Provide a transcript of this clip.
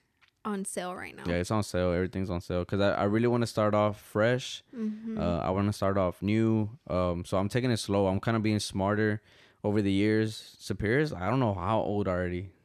on sale right now yeah it's on sale everything's on sale because I, I really want to start off fresh mm-hmm. uh, i want to start off new um so i'm taking it slow i'm kind of being smarter over the years superiors i don't know how old already